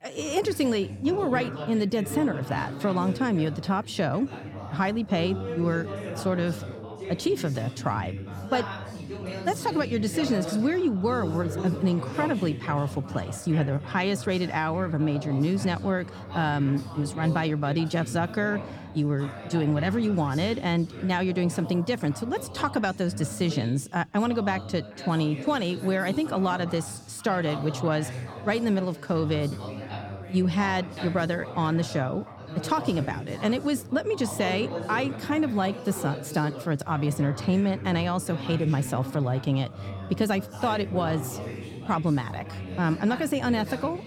interestingly, you were right in the dead center of that. For a long time, you had the top show, highly paid, you were sort of a chief of that tribe. But Let's talk about your decisions because where you were was an incredibly powerful place. You had the highest rated hour of a major news network. Um, it was run by your buddy, Jeff Zucker. You were doing whatever you wanted, and now you're doing something different. So let's talk about those decisions. Uh, I want to go back to 2020, where I think a lot of this started, which was right in the middle of COVID. You had your brother on the show. Talking about it. And it was, let me just say, I kind of liked the stunt for its obvious entertainment, and I also hated myself for liking it because I thought it was problematic. Um, I'm not going to say unethical.